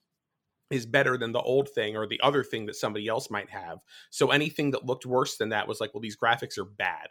is better than the old thing or the other thing that somebody else might have so anything that looked worse than that was like well these graphics are bad